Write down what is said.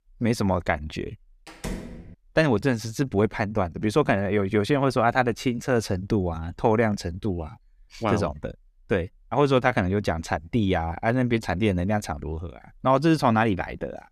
，没什么感觉。但是我真的是是不会判断的，比如说可能有有些人会说啊，它的清澈程度啊、透亮程度啊这种的，wow. 对，啊、或者说他可能就讲产地啊，啊那边产地的能量场如何啊，然后这是从哪里来的啊